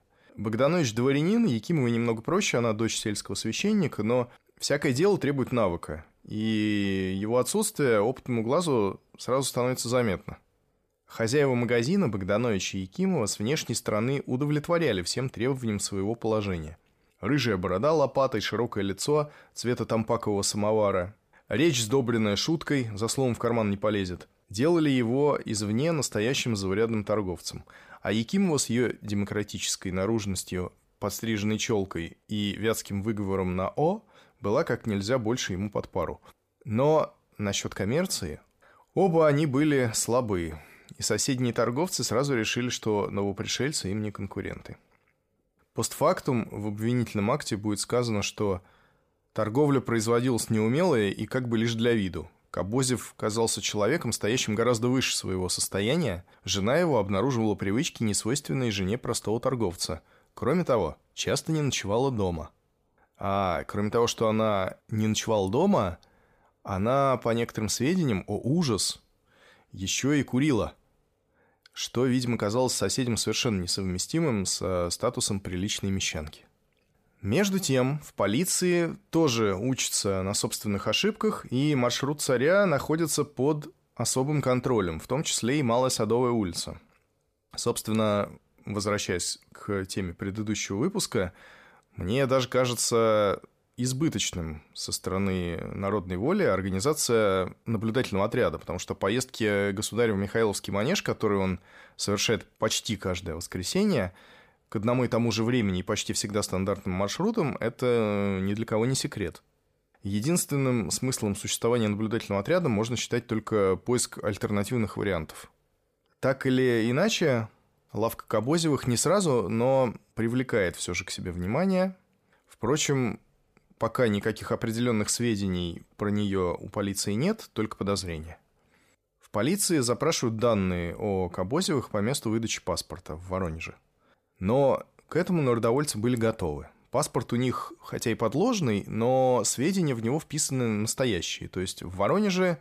Богданович дворянин, Якимова немного проще, она дочь сельского священника, но всякое дело требует навыка, и его отсутствие опытному глазу сразу становится заметно. Хозяева магазина Богдановича и Якимова с внешней стороны удовлетворяли всем требованиям своего положения. Рыжая борода лопатой, широкое лицо, цвета тампакового самовара. Речь, сдобренная шуткой, за словом в карман не полезет делали его извне настоящим заурядным торговцем. А Якимова с ее демократической наружностью, подстриженной челкой и вятским выговором на «о» была как нельзя больше ему под пару. Но насчет коммерции оба они были слабы, и соседние торговцы сразу решили, что новопришельцы им не конкуренты. Постфактум в обвинительном акте будет сказано, что Торговля производилась неумелая и как бы лишь для виду, Кабозев казался человеком, стоящим гораздо выше своего состояния. Жена его обнаруживала привычки, не свойственные жене простого торговца. Кроме того, часто не ночевала дома. А кроме того, что она не ночевала дома, она, по некоторым сведениям, о ужас, еще и курила. Что, видимо, казалось соседям совершенно несовместимым с со статусом приличной мещанки. Между тем, в полиции тоже учатся на собственных ошибках, и маршрут царя находится под особым контролем, в том числе и Малая Садовая улица. Собственно, возвращаясь к теме предыдущего выпуска, мне даже кажется избыточным со стороны народной воли организация наблюдательного отряда, потому что поездки в Михайловский манеж, который он совершает почти каждое воскресенье, к одному и тому же времени и почти всегда стандартным маршрутом, это ни для кого не секрет. Единственным смыслом существования наблюдательного отряда можно считать только поиск альтернативных вариантов. Так или иначе, лавка Кабозевых не сразу, но привлекает все же к себе внимание. Впрочем, пока никаких определенных сведений про нее у полиции нет, только подозрения. В полиции запрашивают данные о Кабозевых по месту выдачи паспорта в Воронеже, но к этому народовольцы были готовы. Паспорт у них, хотя и подложный, но сведения в него вписаны настоящие. То есть в Воронеже